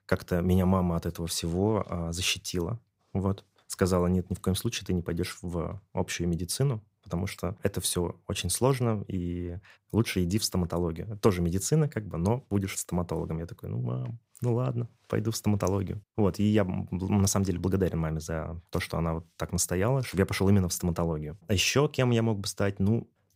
как-то меня мама от этого всего защитила, вот, сказала, нет, ни в коем случае ты не пойдешь в общую медицину, потому что это все очень сложно, и лучше иди в стоматологию. Тоже медицина как бы, но будешь стоматологом. Я такой, ну, мам, ну ладно, пойду в стоматологию. Вот, и я на самом деле благодарен маме за то, что она вот так настояла, что я пошел именно в стоматологию. А еще кем я мог бы стать? Ну...